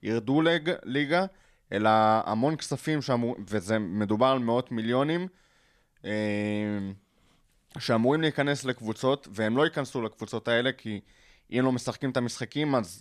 ירדו לג, ליגה, אלא המון כספים, שאמור... וזה מדובר על מאות מיליונים, שאמורים להיכנס לקבוצות, והם לא ייכנסו לקבוצות האלה, כי אם לא משחקים את המשחקים, אז